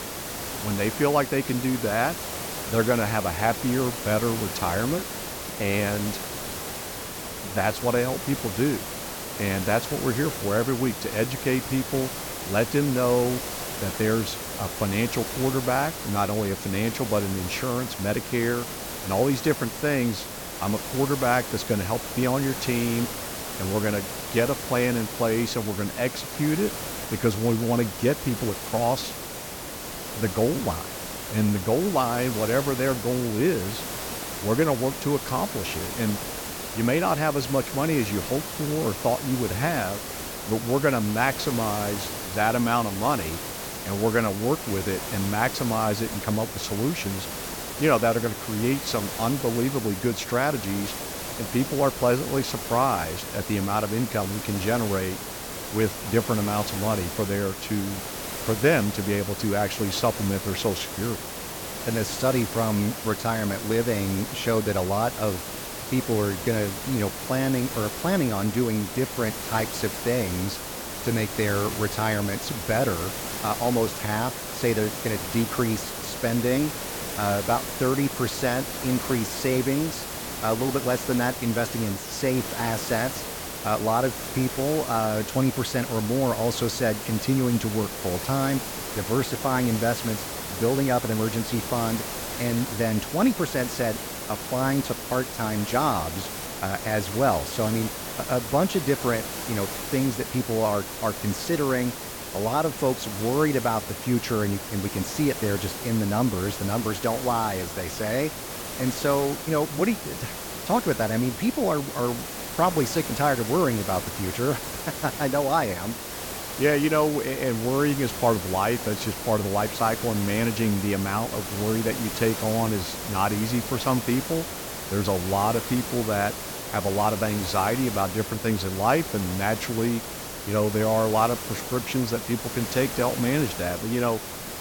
When they feel like they can do that, they're going to have a happier, better retirement. And that's what I help people do. And that's what we're here for every week to educate people, let them know that there's a financial quarterback, not only a financial, but an insurance, Medicare, and all these different things. I'm a quarterback that's going to help be on your team, and we're going to get a plan in place and we're going to execute it because we want to get people across the goal line. And the goal line, whatever their goal is, we're going to work to accomplish it. And you may not have as much money as you hoped for or thought you would have, but we're going to maximize that amount of money and we're going to work with it and maximize it and come up with solutions you know that are going to create some unbelievably good strategies and people are pleasantly surprised at the amount of income we can generate with different amounts of money for there to for them to be able to actually supplement their social security and this study from retirement living showed that a lot of people are going to you know planning or planning on doing different types of things to make their retirements better uh, almost half say they're going to decrease spending uh, about 30% increased savings, a little bit less than that investing in safe assets. A lot of people, uh, 20% or more also said continuing to work full time, diversifying investments, building up an emergency fund, and then 20% said applying to part-time jobs uh, as well. So I mean, a-, a bunch of different, you know, things that people are are considering. A lot of folks worried about the future, and, you, and we can see it there just in the numbers. The numbers don't lie, as they say. And so, you know, what do you talk about that? I mean, people are, are probably sick and tired of worrying about the future. I know I am. Yeah, you know, and worrying is part of life. That's just part of the life cycle, and managing the amount of worry that you take on is not easy for some people. There's a lot of people that have a lot of anxiety about different things in life, and naturally, you know, there are a lot of prescriptions that people can take to help manage that. But, you know,